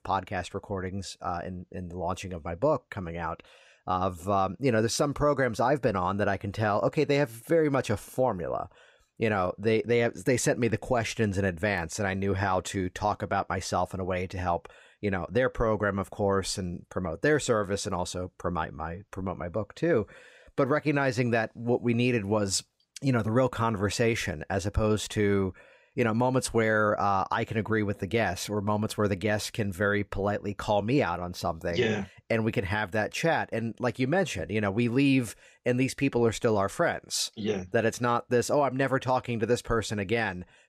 podcast recordings uh, in, in the launching of my book coming out of um, you know there's some programs i've been on that i can tell okay they have very much a formula you know they they have, they sent me the questions in advance and i knew how to talk about myself in a way to help you know their program of course and promote their service and also promote my promote my book too but recognizing that what we needed was you know the real conversation as opposed to you know, moments where uh, I can agree with the guests, or moments where the guests can very politely call me out on something, yeah. and we can have that chat. And like you mentioned, you know, we leave, and these people are still our friends. Yeah, that it's not this. Oh, I'm never talking to this person again